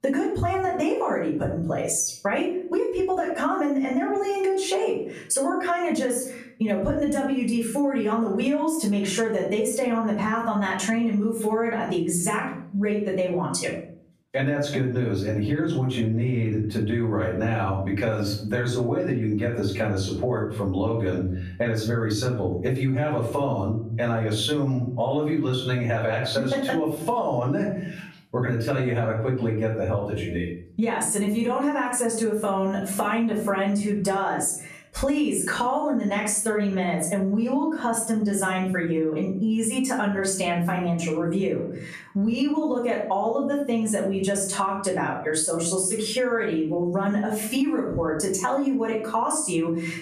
the good plan that they've already put in place. Right. We have people that come and, and they're really in good shape. So we're kind of just you know, putting the WD 40 on the wheels to make sure that they stay on the path on that train and move forward at the exact rate that they want to. And that's good news. And here's what you need to do right now because there's a way that you can get this kind of support from Logan. And it's very simple. If you have a phone, and I assume all of you listening have access to a phone, we're going to tell you how to quickly get the help that you need. Yes. And if you don't have access to a phone, find a friend who does please call in the next 30 minutes and we will custom design for you an easy to understand financial review we will look at all of the things that we just talked about your social security will run a fee report to tell you what it costs you